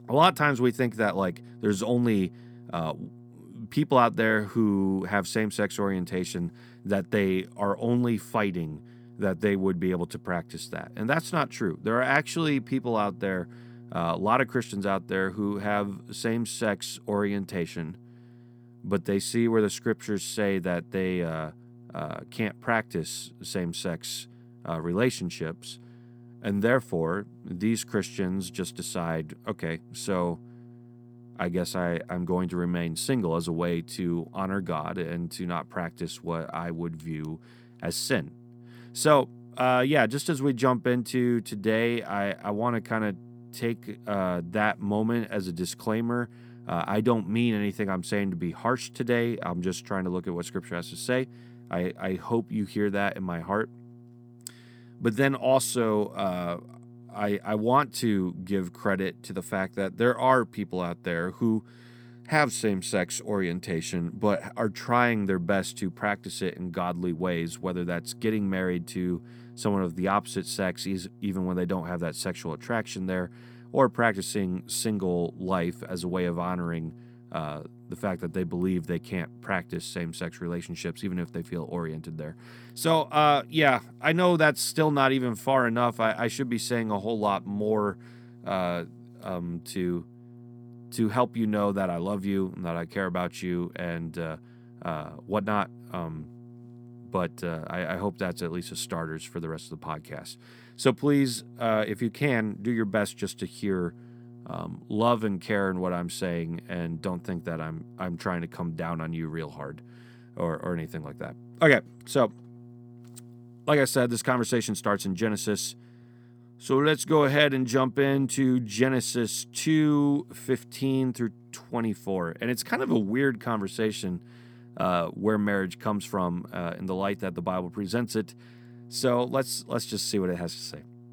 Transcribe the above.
A lot of times we think that, like, there's only uh, People out there who have same sex orientation that they are only fighting that they would be able to practice that. And that's not true. There are actually people out there, uh, a lot of Christians out there, who have same sex orientation, but they see where the scriptures say that they uh, uh, can't practice same sex uh, relationships. And therefore, these Christians just decide okay, so. I guess I, I'm going to remain single as a way to honor God and to not practice what I would view as sin. So, uh, yeah, just as we jump into today, I, I want to kind of take uh, that moment as a disclaimer. Uh, I don't mean anything I'm saying to be harsh today. I'm just trying to look at what Scripture has to say. I, I hope you hear that in my heart. But then also, uh, I, I want to give credit to the fact that there are people out there who have same sex orientation, but are trying their best to practice it in godly ways, whether that's getting married to someone of the opposite sex, even when they don't have that sexual attraction there, or practicing single life as a way of honoring. Uh, the fact that they believe they can't practice same-sex relationships, even if they feel oriented there. So, uh, yeah, I know that's still not even far enough. I, I should be saying a whole lot more uh, um, to to help you know that I love you, and that I care about you, and uh, uh, whatnot. Um, but uh, I, I hope that's at least a starters for the rest of the podcast. So, please, uh, if you can, do your best just to hear. Um, love and care in what i'm saying and don't think that i'm i'm trying to come down on you real hard or, or anything like that okay so like i said this conversation starts in genesis so let's go ahead and jump into genesis 2 15 through 24 and it's kind of a weird conversation uh, where marriage comes from uh, in the light that the bible presents it so let's let's just see what it has to say